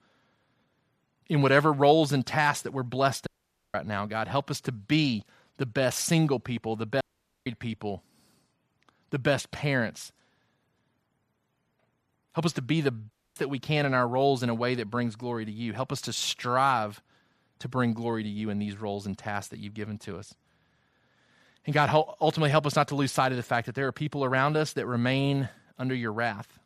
In whatever roles and tasks that we're blessed to right now, God, help us to be the best single people, the best married people, the best parents. Help us to be the best that we can in our roles in a way that brings glory to you. Help us to strive. To bring glory to you in these roles and tasks that you've given to us. And God, ultimately help us not to lose sight of the fact that there are people around us that remain under your wrath,